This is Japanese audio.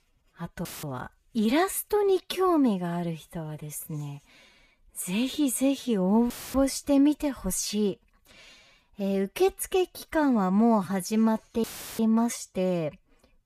あとはイラストに興味がある人はですね是非是非応募してみてほしい、えー、受付期間はもう始まっていまして